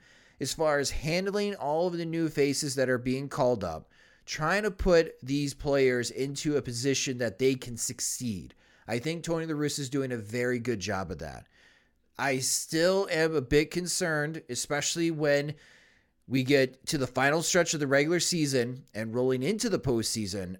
as far as handling all of the new faces that are being called up, trying to put these players into a position that they can succeed. I think Tony LaRusse is doing a very good job of that. I still am a bit concerned, especially when we get to the final stretch of the regular season and rolling into the postseason.